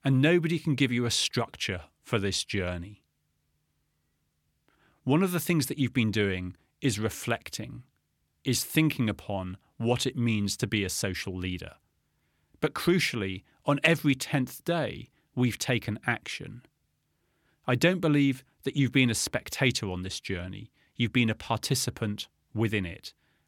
And nobody can give you a structure for this journey. One of the things that you've been doing is reflecting, is thinking upon what it means to be a social leader. But crucially, on every 10th day, We've taken action. I don't believe that you've been a spectator on this journey. You've been a participant within it.